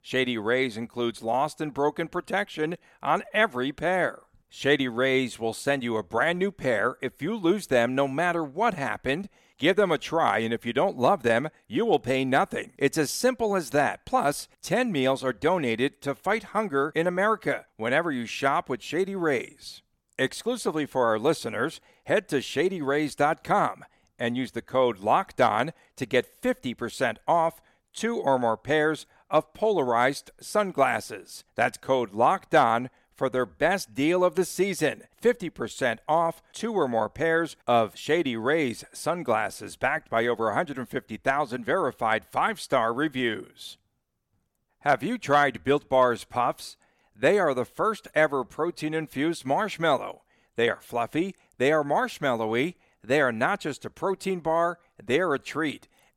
Shady Rays includes lost and broken protection on every pair. Shady Rays will send you a brand new pair if you lose them no matter what happened. Give them a try, and if you don't love them, you will pay nothing. It's as simple as that. Plus, 10 meals are donated to fight hunger in America whenever you shop with Shady Rays. Exclusively for our listeners, head to shadyrays.com and use the code LOCKEDON to get 50% off two or more pairs of polarized sunglasses that's code locked on for their best deal of the season 50% off two or more pairs of shady rays sunglasses backed by over 150,000 verified five star reviews have you tried built bars puffs they are the first ever protein infused marshmallow they are fluffy they are marshmallowy they are not just a protein bar they're a treat